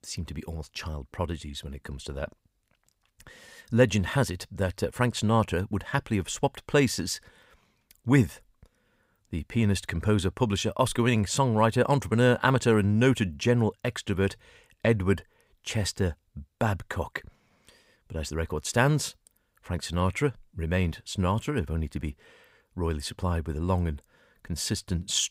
seem to be almost child prodigies when it comes to that. Legend has it that uh, Frank Sinatra would happily have swapped places with the pianist, composer, publisher, Oscar-winning songwriter, entrepreneur, amateur, and noted general extrovert Edward Chester Babcock. But as the record stands, Frank Sinatra remained Sinatra, if only to be. Royally supplied with a long and consistent